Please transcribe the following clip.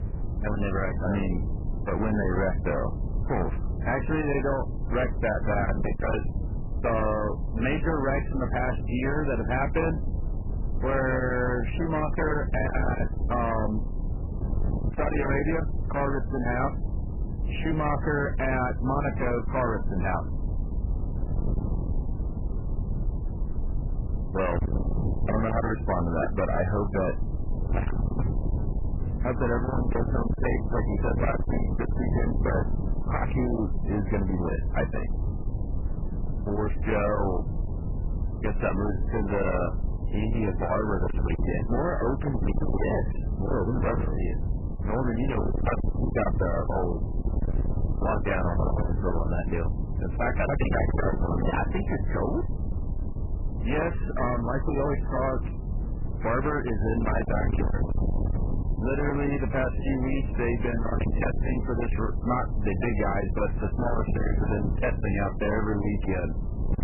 and when they wreck, I mean, them. but when they wreck, though, Oof. actually they don't wreck that bad because the major wrecks in the past year that have happened were Schumacher at um, Saudi Arabia, car ripped in half; Schumacher at Monaco, car ripped in half. Well. I don't know how to respond to that, but I hope that I hope that everyone goes home safe, like we said last week, this weekend. But Haku is gonna be lit, I think. Or show I guess that moves us into India Barber this weekend. More open wheels. Yes, more open wheels. We'd love wheels. to see it. Norman, you know how you got the old lockdown on all info on that deal. In fact, I how's think your backyard, you're, Norman. Yeah, I think you're going. Yes, um, like we always talk, Barber is in my backyard. Literally, the past few weeks, they've been running testing for this, r- not the big guys, but the smaller series have been testing out there every weekend.